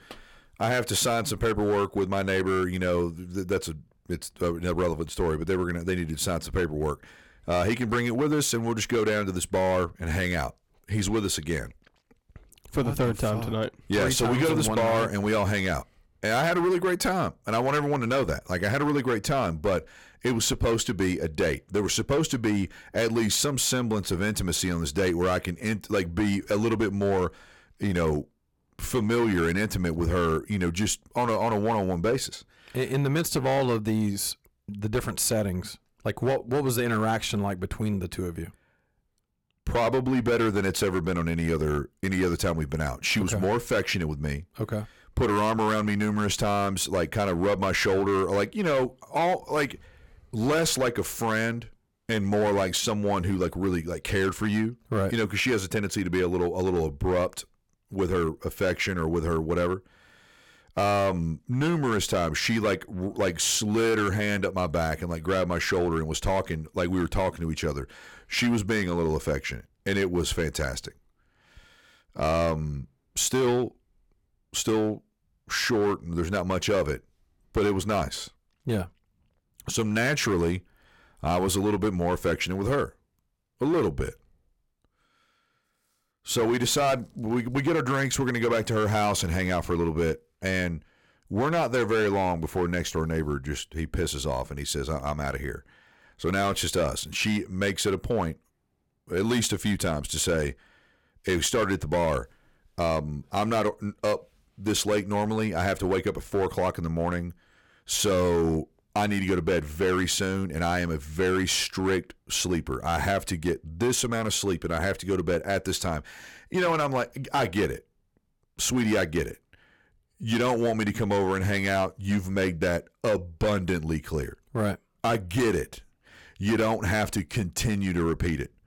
I have to sign some paperwork with my neighbor." You know, that's a it's a relevant story. But they were gonna they needed to sign some paperwork. Uh, he can bring it with us, and we'll just go down to this bar and hang out. He's with us again for the what third the time fuck. tonight. Yeah, so we go to this bar night. and we all hang out, and I had a really great time, and I want everyone to know that like I had a really great time, but it was supposed to be a date. There was supposed to be at least some semblance of intimacy on this date where I can int- like be a little bit more, you know, familiar and intimate with her, you know, just on a, on a one-on-one basis. In the midst of all of these the different settings, like what what was the interaction like between the two of you? Probably better than it's ever been on any other any other time we've been out. She okay. was more affectionate with me. Okay. Put her arm around me numerous times, like kind of rubbed my shoulder, like you know, all like Less like a friend, and more like someone who like really like cared for you, right? You know, because she has a tendency to be a little a little abrupt with her affection or with her whatever. Um, numerous times, she like like slid her hand up my back and like grabbed my shoulder and was talking like we were talking to each other. She was being a little affectionate, and it was fantastic. Um, still, still short. And there's not much of it, but it was nice. Yeah. So naturally, I was a little bit more affectionate with her, a little bit. So we decide we, we get our drinks. We're going to go back to her house and hang out for a little bit. And we're not there very long before next door neighbor just he pisses off and he says I'm out of here. So now it's just us. And she makes it a point, at least a few times, to say hey, we started at the bar. Um, I'm not up this late normally. I have to wake up at four o'clock in the morning, so. I need to go to bed very soon, and I am a very strict sleeper. I have to get this amount of sleep, and I have to go to bed at this time. You know, and I'm like, I get it. Sweetie, I get it. You don't want me to come over and hang out. You've made that abundantly clear. Right. I get it. You don't have to continue to repeat it.